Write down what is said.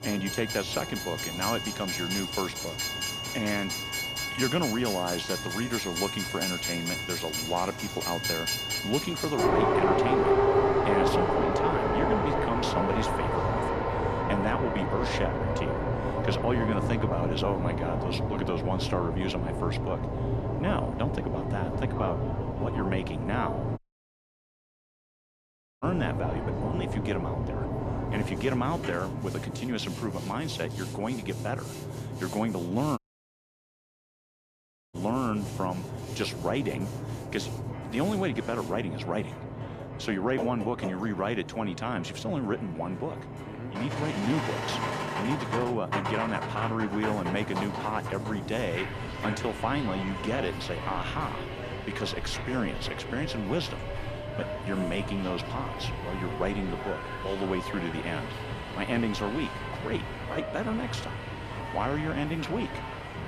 and you take that second book and now it becomes your new first book and you're going to realize that the readers are looking for entertainment there's a lot of people out there looking for the right entertainment and at some point in time you're going to become somebody's favorite author and that will be earth-shattering to you cuz all you're going to think about is oh my god those look at those one-star reviews on my first book no don't think about that think about what you're making now earn that value but only if you get them out there and if you get them out there with a continuous improvement mindset, you're going to get better. You're going to learn learn from just writing because the only way to get better at writing is writing. So you write one book and you rewrite it 20 times. You've still only written one book. Mm-hmm. You need to write new books. You need to go and get on that pottery wheel and make a new pot every day until finally you get it and say, aha because experience experience and wisdom but you're making those pots while you're writing the book all the way through to the end my endings are weak great write better next time why are your endings weak